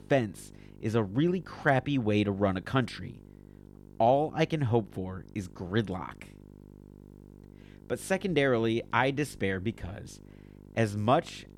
is a really crappy way to run a country. All I can hope for is gridlock. But secondarily, I despair because, as much